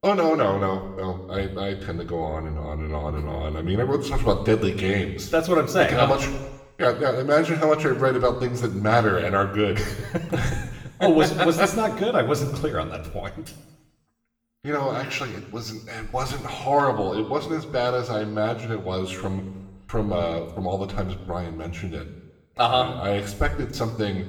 oh no no no no i i tend to go on and on and on and on i mean i wrote this much about deadly games that's what i'm saying huh? how much yeah, yeah imagine how much i write about things that matter and are good oh was was this not good i wasn't clear on that point you know, actually, it wasn't. It wasn't horrible. It wasn't as bad as I imagined it was from, from, uh, from all the times Brian mentioned it. Uh-huh. I, I expected something